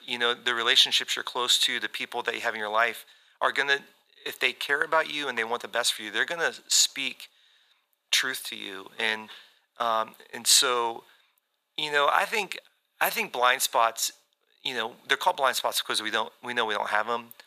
you know the relationships you're close to, the people that you have in your life, are gonna if they care about you and they want the best for you, they're gonna speak truth to you. And um, and so, you know, I think I think blind spots, you know, they're called blind spots because we don't we know we don't have them.